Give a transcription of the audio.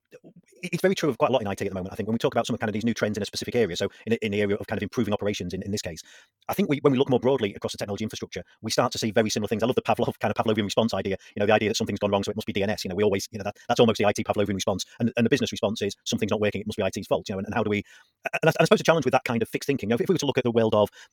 it's very true of quite a lot in IT at the moment. I think when we talk about some of kind of these new trends in a specific area, so in the, in the area of kind of improving operations, in in this case i think we when we look more broadly across the technology infrastructure we start to see very similar things i love the pavlov kind of pavlovian response idea you know the idea that something's gone wrong so it must be dns you know we always you know that that's almost the it pavlovian response and and the business response is something's not working it must be it's fault you know and and how do we and I, and I suppose a challenge with that kind of fixed thinking. You know, if, if we were to look at the world of